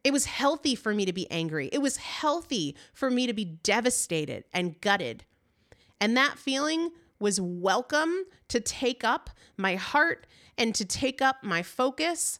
It was healthy for me to be angry. It was healthy for me to be devastated and gutted. And that feeling was welcome to take up my heart and to take up my focus,